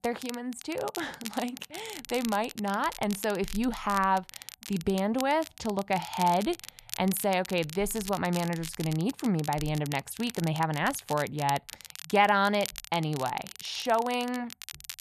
they're humans too. like they might not. And so if you have the bandwidth to look ahead and say, "Okay, this is what my manager is going to need from me by the end of next week and they haven't asked for it yet." Get on it anyway. Showing